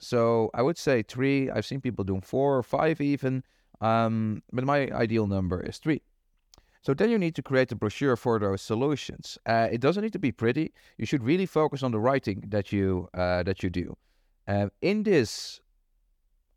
so i would say three i've seen people doing four or five even um, but my ideal number is three so then you need to create a brochure for those solutions uh, it doesn't need to be pretty you should really focus on the writing that you, uh, that you do uh, in this